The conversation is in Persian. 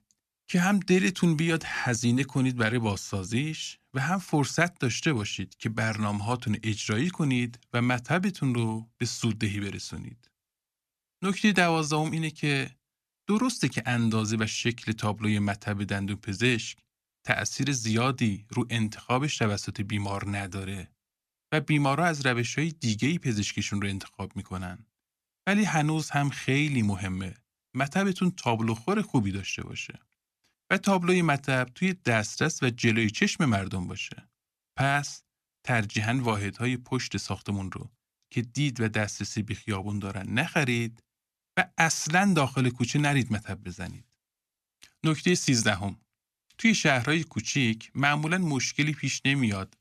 که هم دلتون بیاد هزینه کنید برای بازسازیش و هم فرصت داشته باشید که برنامه هاتون اجرایی کنید و مطبتون رو به سوددهی برسونید. نکته دوازده اینه که درسته که اندازه و شکل تابلوی مطب دندون پزشک تأثیر زیادی رو انتخابش توسط بیمار نداره و بیمارا از روش های دیگه پزشکیشون رو انتخاب میکنن. ولی هنوز هم خیلی مهمه مطبتون تابلو خور خوبی داشته باشه و تابلوی مطب توی دسترس و جلوی چشم مردم باشه. پس ترجیحاً واحد های پشت ساختمون رو که دید و دسترسی به خیابون دارن نخرید و اصلا داخل کوچه نرید متب بزنید. نکته سیزدهم توی شهرهای کوچیک معمولا مشکلی پیش نمیاد